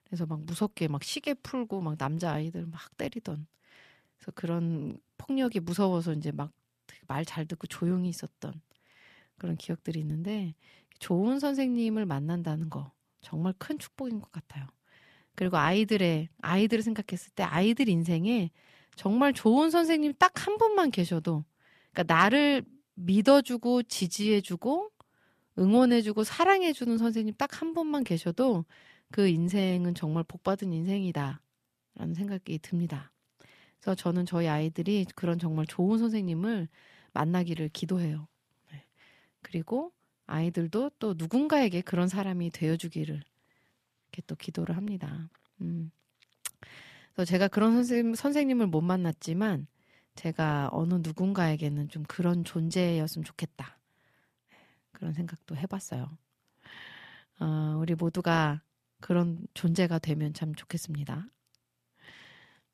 막 무섭게 막 시계 풀고 막 남자 아이들막 때리던. 그래서 그런 폭력이 무서워서 이제 막말잘 듣고 조용히 있었던 그런 기억들이 있는데 좋은 선생님을 만난다는 거 정말 큰 축복인 것 같아요. 그리고 아이들의 아이들을 생각했을 때 아이들 인생에 정말 좋은 선생님 딱한 분만 계셔도 그니까 나를 믿어주고 지지해주고 응원해주고 사랑해주는 선생님 딱한 분만 계셔도 그 인생은 정말 복받은 인생이다. 라는 생각이 듭니다. 그래서 저는 저희 아이들이 그런 정말 좋은 선생님을 만나기를 기도해요. 그리고 아이들도 또 누군가에게 그런 사람이 되어주기를 이렇게 또 기도를 합니다. 음. 그래서 제가 그런 선생님, 선생님을 못 만났지만 제가 어느 누군가에게는 좀 그런 존재였으면 좋겠다. 그런 생각도 해봤어요. 어, 우리 모두가 그런 존재가 되면 참 좋겠습니다.